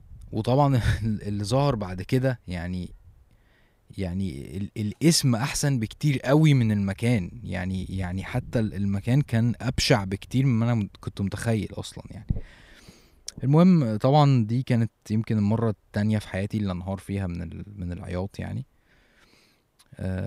وطبعا اللي ظهر بعد كده يعني يعني الاسم احسن بكتير قوي من المكان يعني يعني حتى المكان كان ابشع بكتير مما انا كنت متخيل اصلا يعني. المهم طبعا دي كانت يمكن المرة التانية في حياتي اللي انهار فيها من ال... من العياط يعني آه